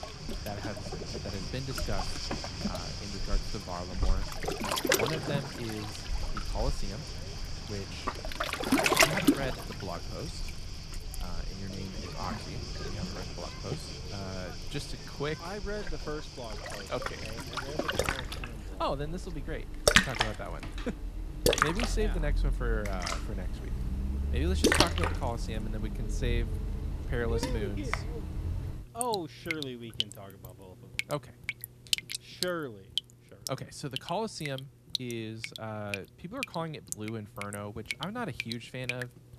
that have that has been discussed uh, in regards to Varlamore. One of them is the Colosseum. which if you haven't read the blog post uh, and your name is oxy, and you haven't read the blog post? Uh, just a quick. I read the first blog post. Okay, okay? I read the Colosseum blog. Oh, then this will be great. We can talk about that one. Maybe we save yeah. the next one for uh, for next week. Maybe let's just talk about the Colosseum and then we can save Perilous Maybe, Moons. Well, oh, surely we can talk about both of them. Okay, surely, surely. Okay, so the Colosseum is. Uh, people are calling it Blue Inferno, which I'm not a huge fan of